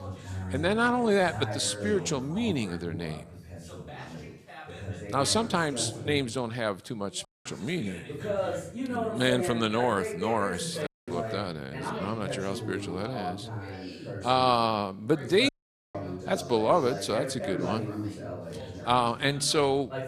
And then not only that, but the spiritual meaning of their name. Now, sometimes names don't have too much spiritual meaning. You know, man from the north, Norris, that's what that is. You know, I'm not sure how spiritual that is. Uh, but David that's beloved so that's a good one uh, and so